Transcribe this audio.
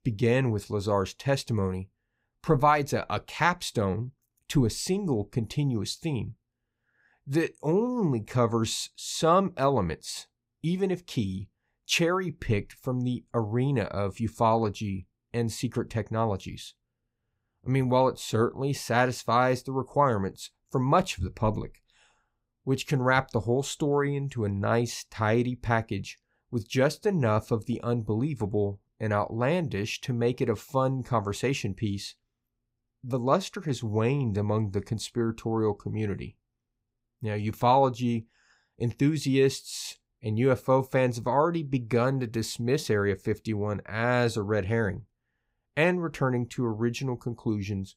began with Lazar's testimony, provides a, a capstone to a single continuous theme that only covers some elements, even if key, cherry picked from the arena of ufology and secret technologies. I mean, while it certainly satisfies the requirements for much of the public, which can wrap the whole story into a nice, tidy package with just enough of the unbelievable and outlandish to make it a fun conversation piece, the luster has waned among the conspiratorial community. Now, ufology enthusiasts and UFO fans have already begun to dismiss Area 51 as a red herring and returning to original conclusions